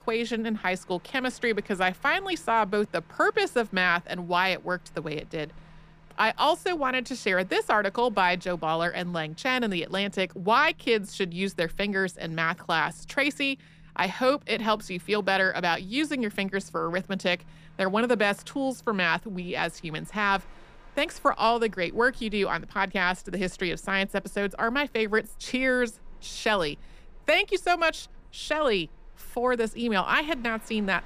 in high school chemistry because I finally saw both the purpose of math and why it worked the way it did. I also wanted to share this article by Joe Baller and Lang Chen in The Atlantic why kids should use their fingers in math class. Tracy, I hope it helps you feel better about using your fingers for arithmetic. They're one of the best tools for math we as humans have. Thanks for all the great work you do on the podcast. The history of science episodes are my favorites. Cheers, Shelly. Thank you so much, Shelly, for this email. I had not seen that